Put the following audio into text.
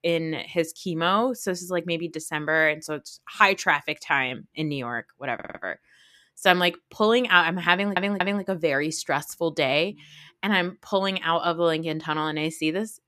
in his chemo. So, this is like maybe December. And so, it's high traffic time in New York, whatever. So I'm like pulling out I'm having like a very stressful day and I'm pulling out of the Lincoln Tunnel and I see this